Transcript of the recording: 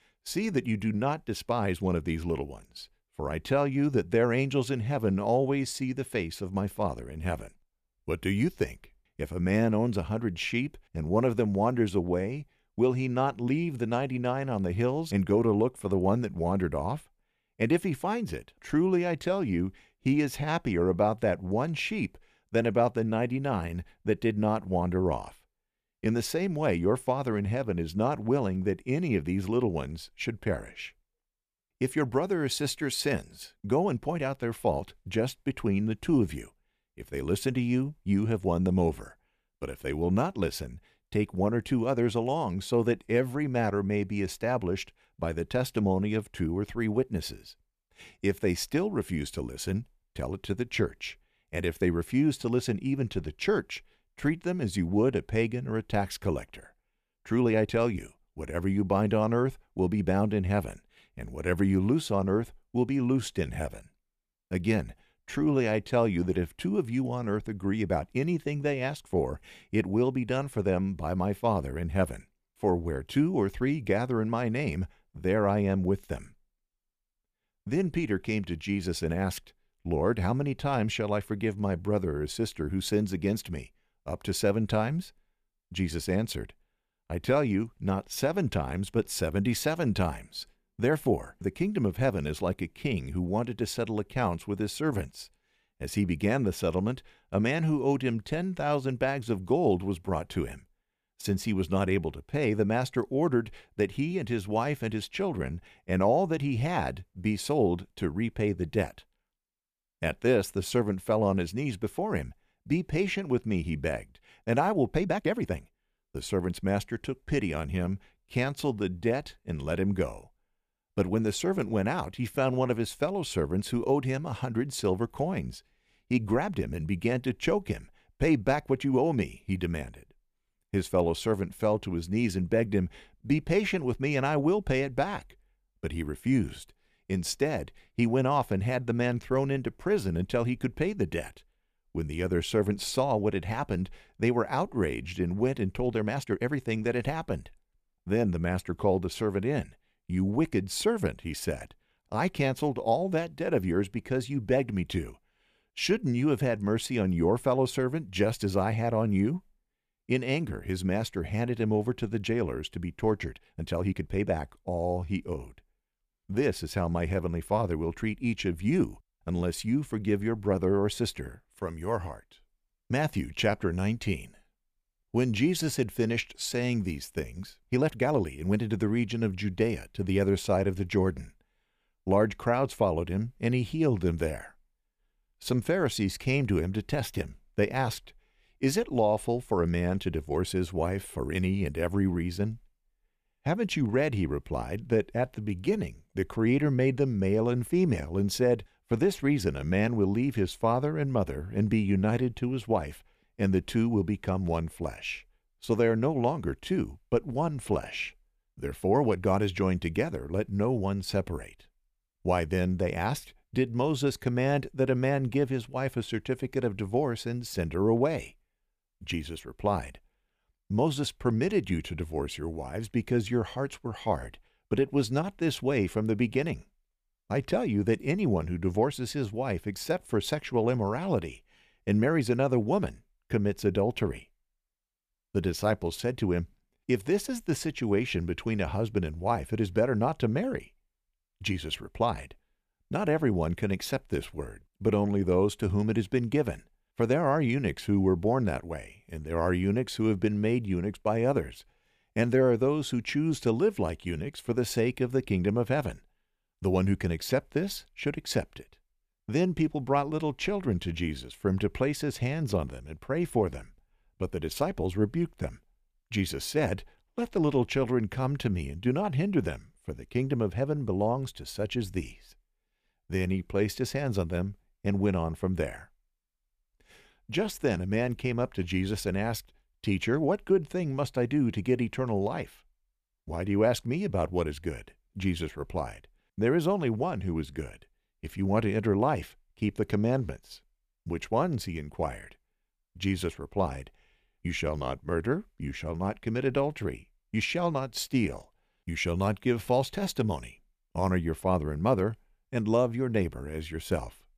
See that you do not despise one of these little ones, for I tell you that their angels in heaven always see the face of my Father in heaven. What do you think? If a man owns a hundred sheep, and one of them wanders away, will he not leave the ninety-nine on the hills and go to look for the one that wandered off? And if he finds it, truly I tell you he is happier about that one sheep than about the ninety nine that did not wander off. In the same way your Father in heaven is not willing that any of these little ones should perish. If your brother or sister sins, go and point out their fault just between the two of you. If they listen to you, you have won them over. But if they will not listen, Take one or two others along, so that every matter may be established by the testimony of two or three witnesses. If they still refuse to listen, tell it to the church. And if they refuse to listen even to the church, treat them as you would a pagan or a tax collector. Truly I tell you, whatever you bind on earth will be bound in heaven, and whatever you loose on earth will be loosed in heaven. Again, Truly I tell you that if two of you on earth agree about anything they ask for, it will be done for them by my Father in heaven. For where two or three gather in my name, there I am with them. Then Peter came to Jesus and asked, Lord, how many times shall I forgive my brother or sister who sins against me? Up to seven times? Jesus answered, I tell you, not seven times, but seventy seven times. Therefore the kingdom of heaven is like a king who wanted to settle accounts with his servants. As he began the settlement, a man who owed him ten thousand bags of gold was brought to him. Since he was not able to pay, the master ordered that he and his wife and his children, and all that he had, be sold to repay the debt. At this the servant fell on his knees before him. "Be patient with me," he begged, "and I will pay back everything." The servant's master took pity on him, cancelled the debt, and let him go but when the servant went out he found one of his fellow servants who owed him a hundred silver coins he grabbed him and began to choke him pay back what you owe me he demanded his fellow servant fell to his knees and begged him be patient with me and i will pay it back. but he refused instead he went off and had the man thrown into prison until he could pay the debt when the other servants saw what had happened they were outraged and went and told their master everything that had happened then the master called the servant in. "You wicked servant," he said, "I cancelled all that debt of yours because you begged me to. Shouldn't you have had mercy on your fellow servant just as I had on you?" In anger his master handed him over to the jailers to be tortured until he could pay back all he owed. "This is how my heavenly Father will treat each of you unless you forgive your brother or sister from your heart." Matthew chapter nineteen when Jesus had finished saying these things, he left Galilee and went into the region of Judea, to the other side of the Jordan. Large crowds followed him, and he healed them there. Some Pharisees came to him to test him. They asked, Is it lawful for a man to divorce his wife for any and every reason? Haven't you read, he replied, that at the beginning the Creator made them male and female, and said, For this reason a man will leave his father and mother and be united to his wife. And the two will become one flesh. So they are no longer two, but one flesh. Therefore, what God has joined together, let no one separate. Why then, they asked, did Moses command that a man give his wife a certificate of divorce and send her away? Jesus replied, Moses permitted you to divorce your wives because your hearts were hard, but it was not this way from the beginning. I tell you that anyone who divorces his wife except for sexual immorality and marries another woman, Commits adultery. The disciples said to him, If this is the situation between a husband and wife, it is better not to marry. Jesus replied, Not everyone can accept this word, but only those to whom it has been given. For there are eunuchs who were born that way, and there are eunuchs who have been made eunuchs by others, and there are those who choose to live like eunuchs for the sake of the kingdom of heaven. The one who can accept this should accept it. Then people brought little children to Jesus for him to place his hands on them and pray for them. But the disciples rebuked them. Jesus said, Let the little children come to me, and do not hinder them, for the kingdom of heaven belongs to such as these. Then he placed his hands on them, and went on from there. Just then a man came up to Jesus and asked, Teacher, what good thing must I do to get eternal life? Why do you ask me about what is good? Jesus replied, There is only one who is good. If you want to enter life, keep the commandments. Which ones, he inquired. Jesus replied, You shall not murder, you shall not commit adultery, you shall not steal, you shall not give false testimony, honor your father and mother, and love your neighbor as yourself.